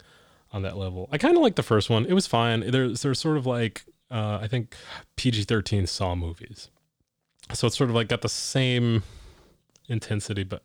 on that level i kind of like the first one it was fine there's there's sort of like uh, i think pg-13 saw movies so it's sort of like got the same intensity but